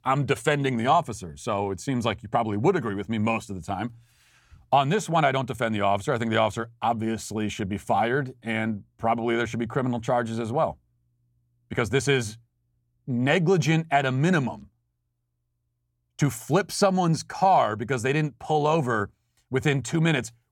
I'm defending the officer, so it seems like you probably would agree with me most of the time. On this one, I don't defend the officer. I think the officer obviously should be fired, and probably there should be criminal charges as well because this is negligent at a minimum to flip someone's car because they didn't pull over within two minutes.